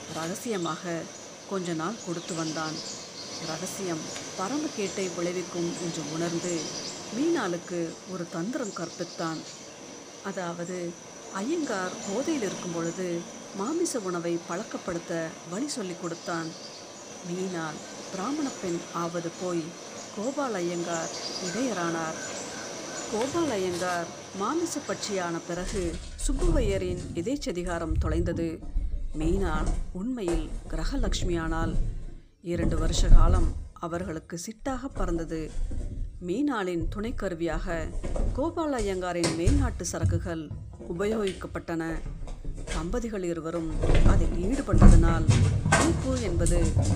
ரகசியமாக கொஞ்ச நாள் கொடுத்து வந்தான் ரகசியம் பரம்பக்கேட்டை விளைவிக்கும் என்று உணர்ந்து மீனாளுக்கு ஒரு தந்திரம் கற்பித்தான் அதாவது ஐயங்கார் போதையில் இருக்கும் பொழுது மாமிச உணவை பழக்கப்படுத்த வழி சொல்லி கொடுத்தான் மீனால் பிராமண பெண் ஆவது போய் கோபாலயங்கார் கோபால் கோபாலயங்கார் மாமிச பட்சியான பிறகு சுப்புவையரின் எதேச்சதிகாரம் தொலைந்தது மீனால் உண்மையில் கிரகலக்ஷ்மியானால் இரண்டு வருஷ காலம் அவர்களுக்கு சிட்டாக பறந்தது மீனாளின் துணைக்கருவியாக ஐயங்காரின் மேல்நாட்டு சரக்குகள் உபயோகிக்கப்பட்டன தம்பதிகள் இருவரும் அதில் ஈடுபட்டதனால் மூப்பு என்பது